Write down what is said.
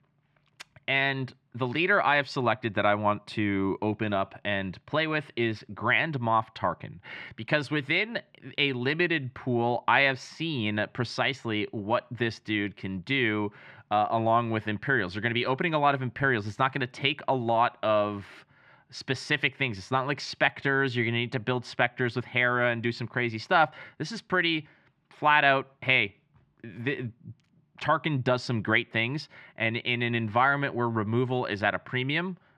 And the leader I have selected that I want to open up and play with is Grand Moff Tarkin. Because within a limited pool I have seen precisely what this dude can do uh, along with Imperials. You're going to be opening a lot of Imperials. It's not going to take a lot of specific things. It's not like Specters, you're going to need to build Specters with Hera and do some crazy stuff. This is pretty flat out hey the, Tarkin does some great things and in an environment where removal is at a premium